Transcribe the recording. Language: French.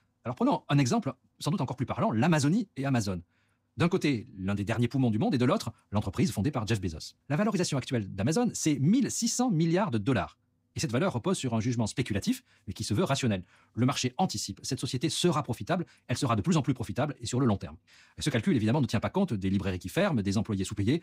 Alors, prenons un exemple. Sans doute encore plus parlant, l'Amazonie et Amazon. D'un côté, l'un des derniers poumons du monde et de l'autre, l'entreprise fondée par Jeff Bezos. La valorisation actuelle d'Amazon, c'est 1600 milliards de dollars. Et cette valeur repose sur un jugement spéculatif, mais qui se veut rationnel. Le marché anticipe. Cette société sera profitable elle sera de plus en plus profitable et sur le long terme. Et ce calcul, évidemment, ne tient pas compte des librairies qui ferment, des employés sous-payés